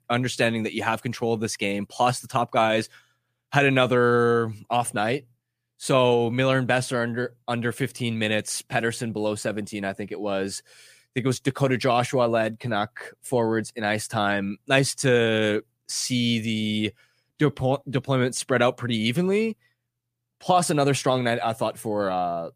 understanding that you have control of this game plus the top guys had another off night so miller and Bess are under under 15 minutes pedersen below 17 i think it was i think it was dakota joshua led canuck forwards in ice time nice to see the depo- deployment spread out pretty evenly Plus, another strong night, I thought, for uh,